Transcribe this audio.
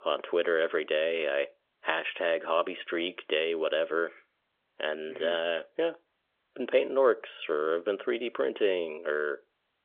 on Twitter every day. I hashtag hobby streak day, whatever, and mm-hmm. uh, yeah, I've been painting orcs or I've been three D printing or